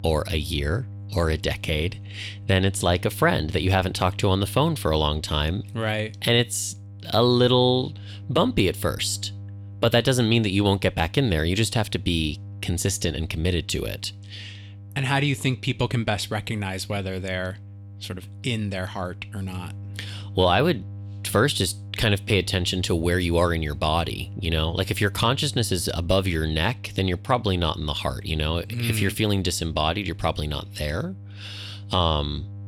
or a year or a decade, then it's like a friend that you haven't talked to on the phone for a long time. Right. And it's a little bumpy at first. But that doesn't mean that you won't get back in there. You just have to be consistent and committed to it. And how do you think people can best recognize whether they're sort of in their heart or not? Well, I would. First is kind of pay attention to where you are in your body, you know? Like if your consciousness is above your neck, then you're probably not in the heart, you know. Mm. If you're feeling disembodied, you're probably not there. Um,